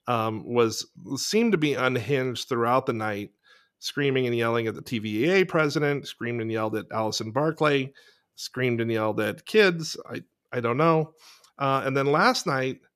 um, was seemed to be unhinged throughout the night, screaming and yelling at the TVA president, screamed and yelled at Allison Barclay, screamed and yelled at kids. I I don't know. Uh, and then last night,